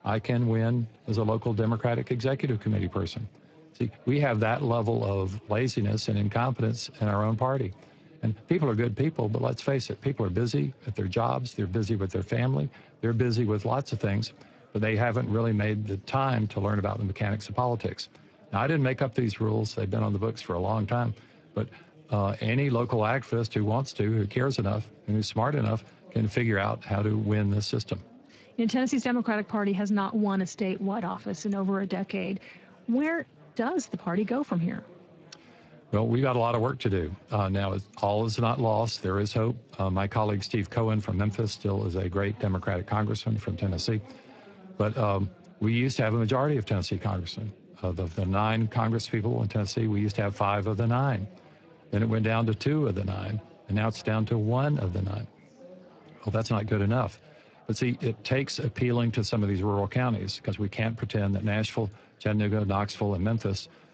I can win as a local democratic executive committee person. See, we have that level of laziness and incompetence in our own party. And people are good people, but let's face it, people are busy with their jobs, they're busy with their family, they're busy with lots of things. But they haven't really made the time to learn about the mechanics of politics. Now, I didn't make up these rules. They've been on the books for a long time. But uh, any local activist who wants to, who cares enough, and who's smart enough can figure out how to win this system. You know, Tennessee's Democratic Party has not won a statewide office in over a decade. Where does the party go from here? Well, we've got a lot of work to do. Uh, now, it's, all is not lost. There is hope. Uh, my colleague, Steve Cohen from Memphis, still is a great Democratic congressman from Tennessee. But um, we used to have a majority of Tennessee congressmen. Of uh, the, the nine congresspeople in Tennessee, we used to have five of the nine. Then it went down to two of the nine, and now it's down to one of the nine. Well, that's not good enough. But see, it takes appealing to some of these rural counties because we can't pretend that Nashville, Chattanooga, Knoxville, and Memphis